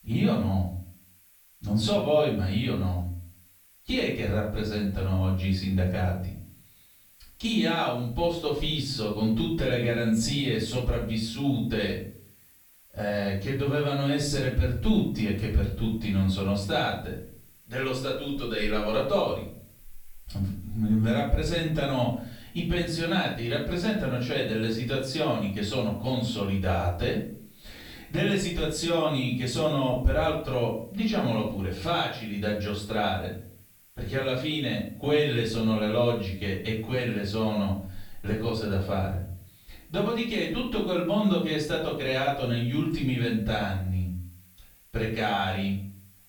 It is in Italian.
Io no, non so voi, ma io no. Chi è che rappresentano oggi i sindacati? Chi ha un posto fisso con tutte le garanzie sopravvissute eh, che dovevano essere per tutti e che per tutti non sono state, dello statuto dei lavoratori? rappresentano i pensionati rappresentano cioè delle situazioni che sono consolidate delle situazioni che sono peraltro diciamolo pure facili da giostrare perché alla fine quelle sono le logiche e quelle sono le cose da fare dopodiché tutto quel mondo che è stato creato negli ultimi vent'anni precari